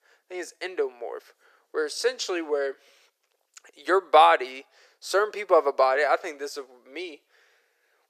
I think it's endomorph. Where essentially where your body, certain people have a body, I think this is me,